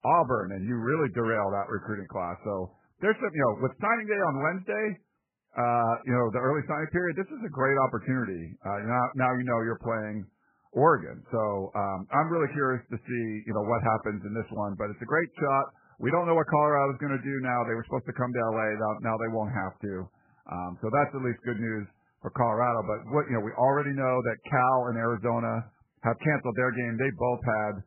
Auburn and you really derail that recruiting class. So there's some you know, with signing day on Wednesday, uh, you know, the early signing period, this is a great opportunity. Uh, you know, now you know you're playing Oregon. So, um, I'm really curious to see, you know, what happens in this one, but it's a great shot. We don't know what Colorado is going to do now. They were supposed to come to LA now, now they won't have to. Um, so that's at least good news for Colorado, but what, you know, we already know that Cal and Arizona have canceled their game. They both had